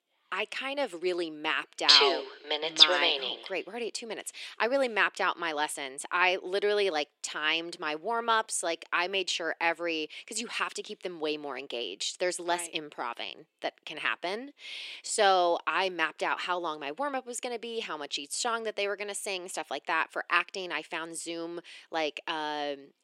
I kind of really mapped out. Two minutes my, remaining. Oh, great. We're already at two minutes. I really mapped out my lessons. I literally like timed my warm ups. Like I made sure every, because you have to keep them way more engaged. There's less right. improving that can happen. So I mapped out how long my warm up was going to be, how much each song that they were going to sing, stuff like that. For acting, I found Zoom, like